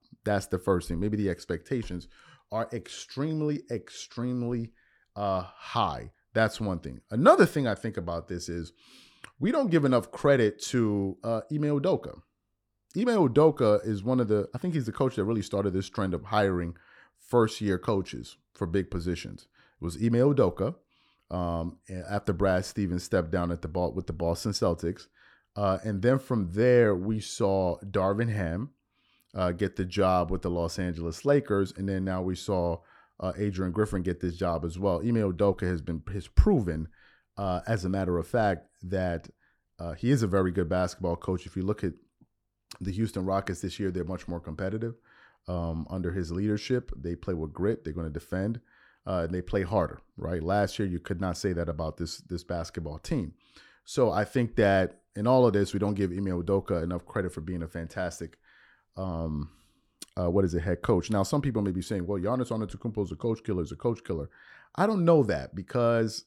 That's the first thing. Maybe the expectations are extremely, extremely uh, high. That's one thing. Another thing I think about this is we don't give enough credit to uh, Ime Odoka. Ime Odoka is one of the, I think he's the coach that really started this trend of hiring first year coaches for big positions. It was Ime Odoka. Um, after brad stevens stepped down at the ball with the boston celtics uh, and then from there we saw darvin ham uh, get the job with the los angeles lakers and then now we saw uh, adrian griffin get this job as well email doka has been has proven uh, as a matter of fact that uh, he is a very good basketball coach if you look at the houston rockets this year they're much more competitive um, under his leadership they play with grit they're going to defend uh, and they play harder, right? Last year you could not say that about this this basketball team. So I think that in all of this, we don't give emil Udoka enough credit for being a fantastic um uh what is it, head coach. Now some people may be saying, well, Giannis Antetokounmpo to a coach killer is a coach killer. I don't know that because